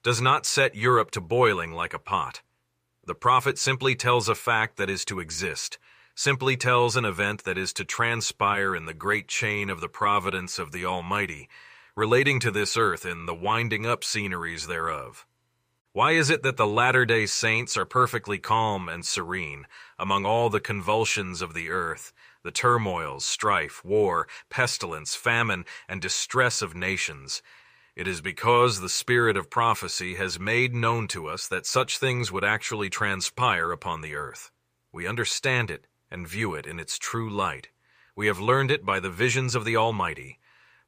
does not set Europe to boiling like a pot. The prophet simply tells a fact that is to exist, simply tells an event that is to transpire in the great chain of the providence of the Almighty, relating to this earth in the winding up sceneries thereof. Why is it that the latter day saints are perfectly calm and serene among all the convulsions of the earth? The turmoils, strife, war, pestilence, famine, and distress of nations. It is because the spirit of prophecy has made known to us that such things would actually transpire upon the earth. We understand it and view it in its true light. We have learned it by the visions of the Almighty,